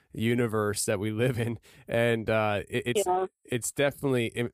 universe that we live in, and uh, it, it's yeah. it's definitely